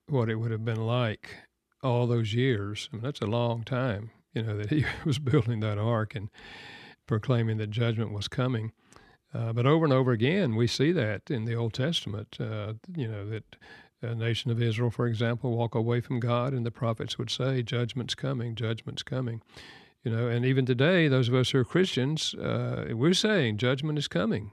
what it would have been like all those years. I mean, that's a long time, you know, that He was building that ark and proclaiming that judgment was coming. Uh, but over and over again, we see that in the Old Testament, uh, you know, that a nation of Israel, for example, walk away from God and the prophets would say, Judgment's coming, judgment's coming. You know, and even today, those of us who are Christians, uh, we're saying judgment is coming.